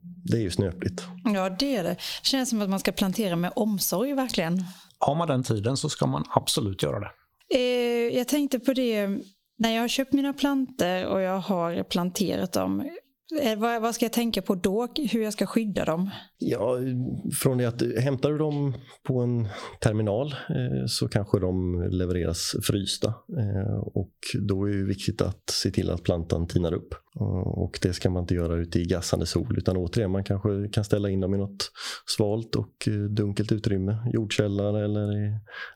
Det är ju snöpligt. Ja, det är det. Det känns som att man ska plantera med omsorg verkligen. Har man den tiden så ska man absolut göra det. Jag tänkte på det, när jag har köpt mina planter och jag har planterat dem, vad ska jag tänka på då, hur jag ska skydda dem? Ja, från det att hämtar du dem på en terminal så kanske de levereras frysta och då är det viktigt att se till att plantan tinar upp. Och det ska man inte göra ute i gassande sol utan återigen man kanske kan ställa in dem i något svalt och dunkelt utrymme, jordkällare eller